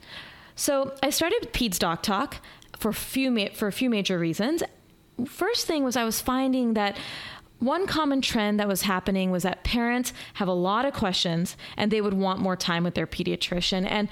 So, I started PEDS Doc Talk for a, ma- for a few major reasons. First thing was, I was finding that one common trend that was happening was that parents have a lot of questions and they would want more time with their pediatrician. And